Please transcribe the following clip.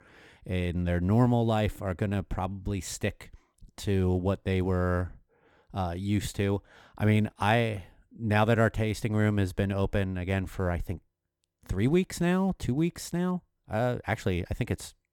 in their normal life, are going to probably stick to what they were uh, used to. I mean, I, now that our tasting room has been open again for I think three weeks now, two weeks now, uh, actually, I think it's